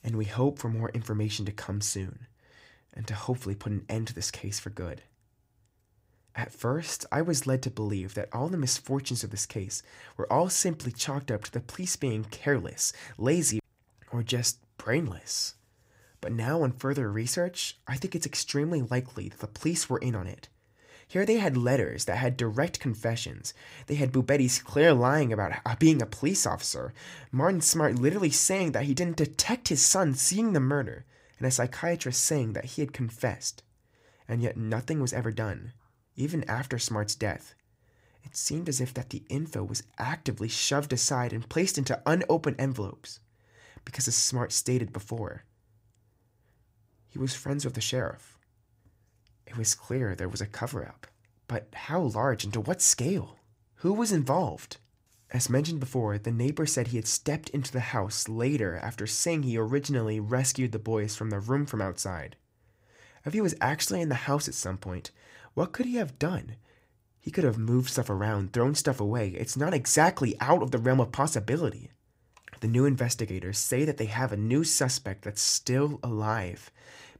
and we hope for more information to come soon and to hopefully put an end to this case for good. At first, I was led to believe that all the misfortunes of this case were all simply chalked up to the police being careless, lazy, or just brainless. But now on further research, I think it's extremely likely that the police were in on it. Here they had letters that had direct confessions. They had Bubetti's clear lying about being a police officer. Martin Smart literally saying that he didn't detect his son seeing the murder and a psychiatrist saying that he had confessed. And yet nothing was ever done, even after Smart's death. It seemed as if that the info was actively shoved aside and placed into unopened envelopes. Because as Smart stated before. He was friends with the sheriff. It was clear there was a cover up. But how large and to what scale? Who was involved? As mentioned before, the neighbor said he had stepped into the house later after saying he originally rescued the boys from the room from outside. If he was actually in the house at some point, what could he have done? He could have moved stuff around, thrown stuff away. It's not exactly out of the realm of possibility. The new investigators say that they have a new suspect that's still alive,